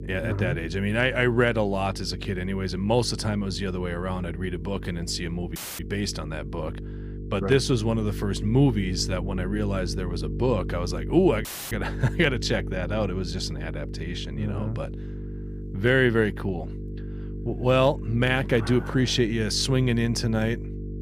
yeah at mm-hmm. that age i mean I, I read a lot as a kid anyways and most of the time it was the other way around i'd read a book and then see a movie based on that book but right. this was one of the first movies that when i realized there was a book i was like ooh i got i got to check that out it was just an adaptation you mm-hmm. know but very very cool well mac i do appreciate you swinging in tonight